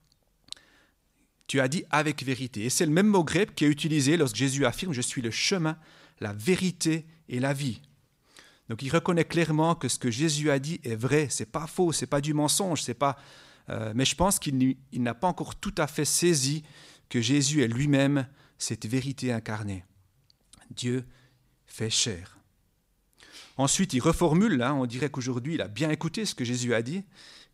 ». Tu as dit « avec vérité ». Et c'est le même mot grec qui est utilisé lorsque Jésus affirme « je suis le chemin, la vérité et la vie ». Donc il reconnaît clairement que ce que Jésus a dit est vrai, ce n'est pas faux, ce n'est pas du mensonge, c'est pas. Euh, mais je pense qu'il il n'a pas encore tout à fait saisi que Jésus est lui-même cette vérité incarnée. Dieu fait chair. Ensuite, il reformule, hein, on dirait qu'aujourd'hui, il a bien écouté ce que Jésus a dit.